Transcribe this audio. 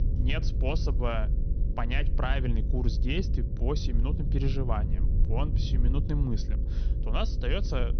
нет способа понять правильный курс действий по минутным переживаниям, по сиюминутным мыслям, то у нас остается...